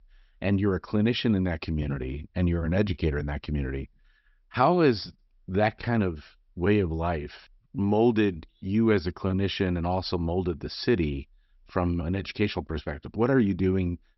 and you're a clinician in that community and you're an educator in that community, how has that kind of way of life molded you as a clinician and also molded the city from an educational perspective? What are you doing